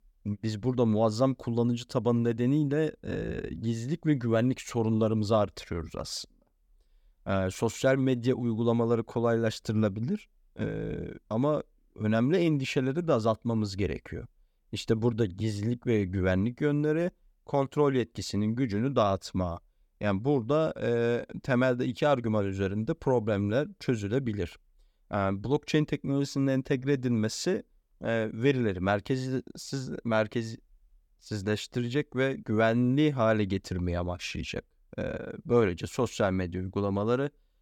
biz burada Muazzam kullanıcı tabanı nedeniyle Gizlilik ve güvenlik sorunlarımızı Artırıyoruz aslında Sosyal medya uygulamaları Kolaylaştırılabilir Ama önemli endişeleri de Azaltmamız gerekiyor İşte burada gizlilik ve güvenlik yönleri Kontrol yetkisinin gücünü dağıtma. Yani burada e, temelde iki argüman üzerinde problemler çözülebilir. Yani blockchain teknolojisinin entegre edilmesi e, verileri merkezsiz, merkezsizleştirecek ve güvenli hale getirmeye başlayacak. E, böylece sosyal medya uygulamaları